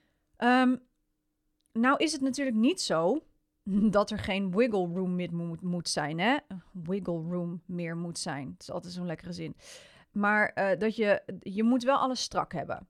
nou, is het natuurlijk niet zo dat er geen wiggle room meer moet zijn, hè? Wiggle room meer moet zijn. Dat is altijd zo'n lekkere zin. Maar uh, dat je, je moet wel alles strak hebben.